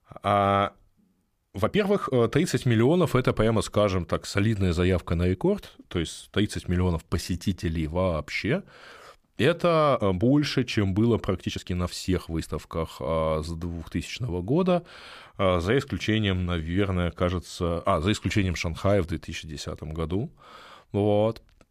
А, во-первых, 30 миллионов это, прямо, скажем так, солидная заявка на рекорд, то есть 30 миллионов посетителей вообще. Это больше, чем было практически на всех выставках с 2000 года, за исключением, наверное, кажется... А, за исключением Шанхая в 2010 году. Вот.